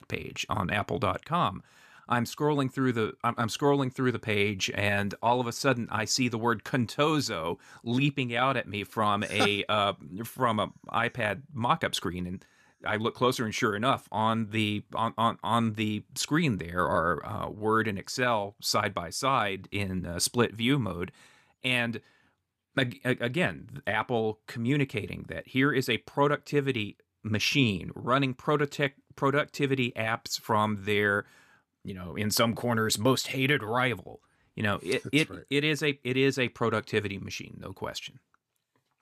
page on Apple.com. I'm scrolling through the I'm, I'm scrolling through the page, and all of a sudden, I see the word Contoso leaping out at me from a uh, from a iPad mockup screen. And I look closer, and sure enough, on the on on on the screen there are uh, Word and Excel side by side in uh, split view mode, and again apple communicating that here is a productivity machine running productivity apps from their you know in some corners most hated rival you know it it, right. it is a it is a productivity machine no question